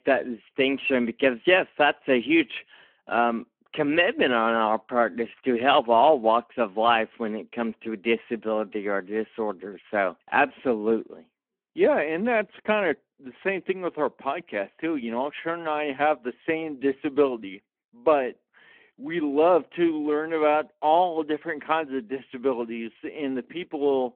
that distinction because yes that's a huge um, commitment on our part is to help all walks of life when it comes to a disability or disorder so absolutely yeah and that's kind of the same thing with our podcast too you know sharon and i have the same disability but we love to learn about all different kinds of disabilities and the people